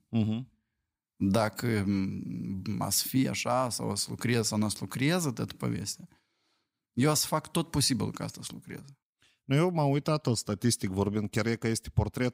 Uh-huh dacă a să fie așa sau o să lucrez, sau nu o să de atât poveste, eu o să fac tot posibil ca asta o să lucreze. Nu, eu m-am uitat o statistic vorbind, chiar e că este